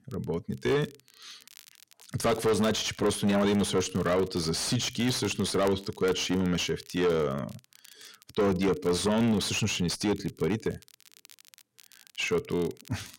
работните, това какво значи, че просто няма да има същото работа за всички, всъщност работата, която ще имаме ще е в, тия, в този диапазон, но всъщност ще не стигат ли парите? Защото,